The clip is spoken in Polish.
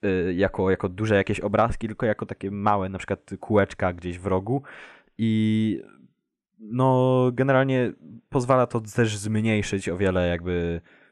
jako, jako duże jakieś obrazki, tylko jako takie małe, na przykład kółeczka gdzieś w rogu i no, generalnie pozwala to też zmniejszyć o wiele, jakby,